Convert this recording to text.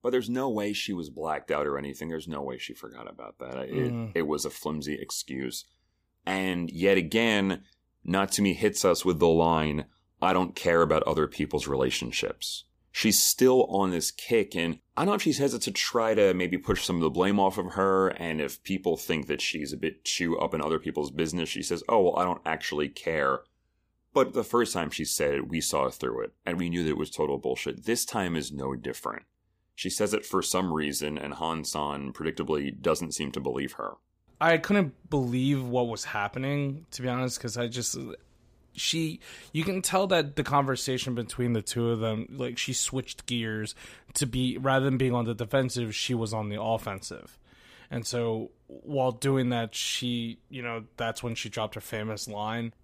But there's no way she was blacked out or anything. There's no way she forgot about that. It, mm. it was a flimsy excuse. And yet again, me hits us with the line, "I don't care about other people's relationships." She's still on this kick, and I don't know if she says it to try to maybe push some of the blame off of her. And if people think that she's a bit too up in other people's business, she says, Oh, well, I don't actually care. But the first time she said it, we saw through it, and we knew that it was total bullshit. This time is no different. She says it for some reason, and Han San predictably doesn't seem to believe her. I couldn't believe what was happening, to be honest, because I just she you can tell that the conversation between the two of them like she switched gears to be rather than being on the defensive she was on the offensive and so while doing that she you know that's when she dropped her famous line